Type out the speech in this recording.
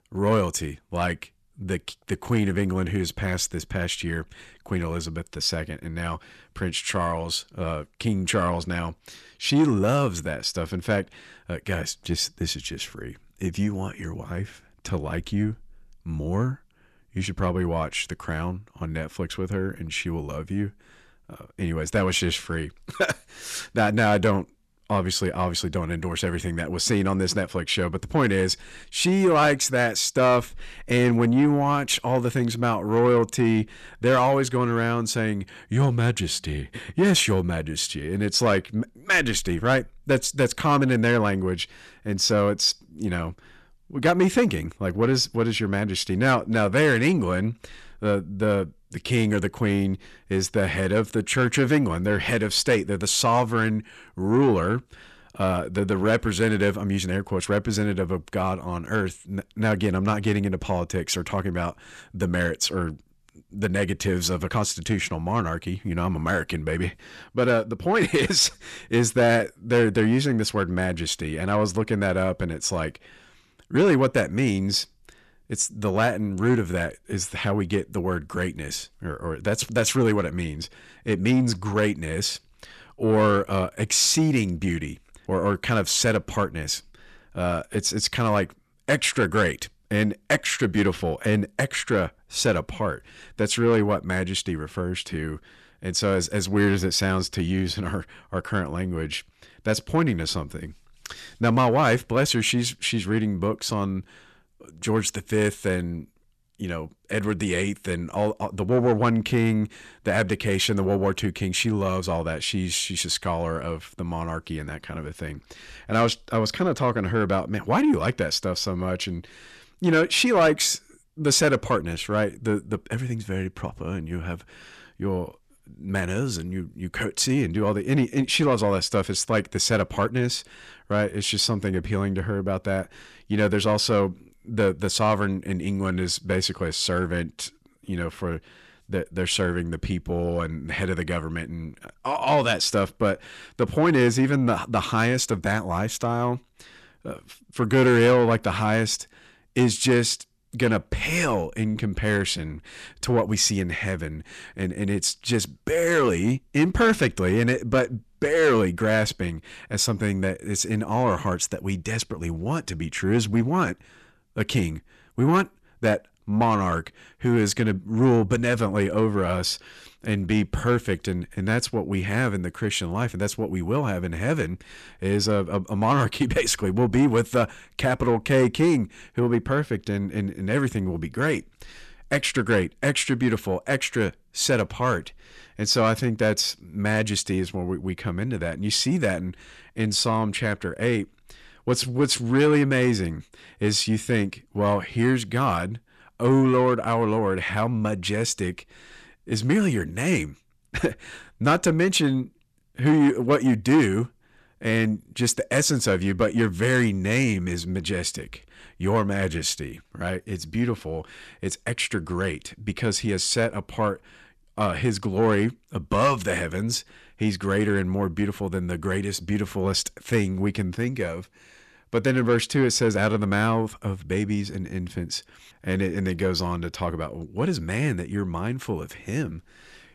royalty, like the the Queen of England, who's passed this past year, Queen Elizabeth II, and now Prince Charles, uh, King Charles. Now, she loves that stuff. In fact, uh, guys, just this is just free. If you want your wife to like you more, you should probably watch The Crown on Netflix with her, and she will love you. Uh, anyways, that was just free. That now, now I don't obviously obviously don't endorse everything that was seen on this netflix show but the point is she likes that stuff and when you watch all the things about royalty they're always going around saying your majesty yes your majesty and it's like majesty right that's that's common in their language and so it's you know what got me thinking like what is what is your majesty now now there in england uh, the the the king or the queen is the head of the Church of England. They're head of state. They're the sovereign ruler. Uh, the the representative. I'm using air quotes. Representative of God on earth. Now again, I'm not getting into politics or talking about the merits or the negatives of a constitutional monarchy. You know, I'm American, baby. But uh, the point is, is that they're they're using this word majesty, and I was looking that up, and it's like, really, what that means. It's the Latin root of that is how we get the word greatness, or, or that's that's really what it means. It means greatness, or uh, exceeding beauty, or, or kind of set apartness. Uh, it's it's kind of like extra great and extra beautiful and extra set apart. That's really what majesty refers to. And so, as, as weird as it sounds to use in our our current language, that's pointing to something. Now, my wife, bless her, she's she's reading books on. George V and you know Edward VIII and all, all the World War One King, the abdication, the World War II King. She loves all that. She's she's a scholar of the monarchy and that kind of a thing. And I was I was kind of talking to her about, man, why do you like that stuff so much? And you know, she likes the set apartness, right? The the everything's very proper, and you have your manners, and you you curtsy and do all the any. and She loves all that stuff. It's like the set apartness, right? It's just something appealing to her about that. You know, there's also the, the sovereign in England is basically a servant, you know, for that they're serving the people and head of the government and all that stuff. But the point is, even the, the highest of that lifestyle, uh, for good or ill, like the highest is just gonna pale in comparison to what we see in heaven. And, and it's just barely, imperfectly, and it but barely grasping as something that is in all our hearts that we desperately want to be true as we want a king we want that monarch who is going to rule benevolently over us and be perfect and and that's what we have in the christian life and that's what we will have in heaven is a, a, a monarchy basically we'll be with the capital k king who will be perfect and, and and everything will be great extra great extra beautiful extra set apart and so i think that's majesty is where we, we come into that and you see that in, in psalm chapter 8 What's, what's really amazing is you think, well, here's God, oh Lord, our Lord, how majestic is merely your name. Not to mention who you what you do and just the essence of you, but your very name is majestic, your majesty, right? It's beautiful, it's extra great because he has set apart uh, his glory above the heavens. He's greater and more beautiful than the greatest, beautifulest thing we can think of. But then in verse two it says, "Out of the mouth of babies and infants," and it, and it goes on to talk about, "What is man that you're mindful of him?"